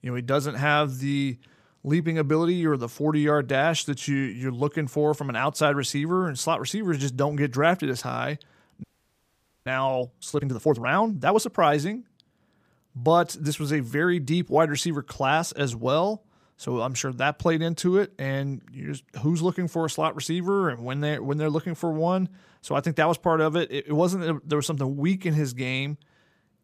6'4. You know, he doesn't have the leaping ability or the 40 yard dash that you, you're looking for from an outside receiver. And slot receivers just don't get drafted as high. Now, slipping to the fourth round, that was surprising. But this was a very deep wide receiver class as well. So I'm sure that played into it, and you just, who's looking for a slot receiver, and when they when they're looking for one. So I think that was part of it. It, it wasn't it, there was something weak in his game.